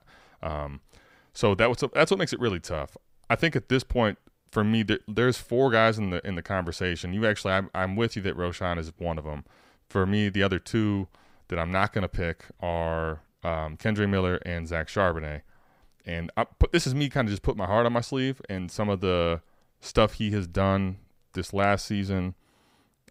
um so that was that's what makes it really tough i think at this point for me there, there's four guys in the in the conversation you actually i'm, I'm with you that Roshan is one of them for me the other two that i'm not gonna pick are um, Kendra Miller and Zach charbonnet and I put this is me kinda of just putting my heart on my sleeve and some of the stuff he has done this last season,